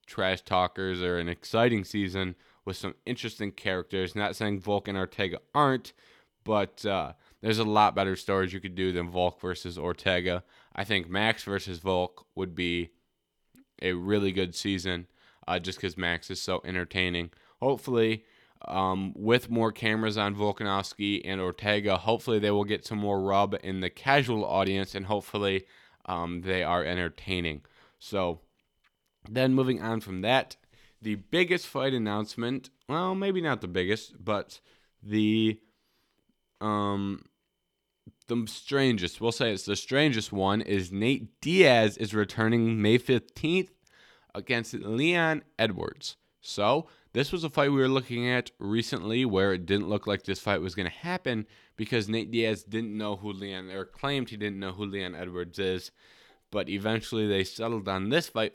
trash talkers or an exciting season with some interesting characters. Not saying Volk and Ortega aren't, but uh, there's a lot better stories you could do than Volk versus Ortega. I think Max versus Volk would be a really good season. Uh, just because max is so entertaining hopefully um, with more cameras on Volkanovski and ortega hopefully they will get some more rub in the casual audience and hopefully um, they are entertaining so then moving on from that the biggest fight announcement well maybe not the biggest but the um the strangest we'll say it's the strangest one is nate diaz is returning may 15th Against Leon Edwards, so this was a fight we were looking at recently where it didn't look like this fight was going to happen because Nate Diaz didn't know who Leon or claimed he didn't know who Leon Edwards is, but eventually they settled on this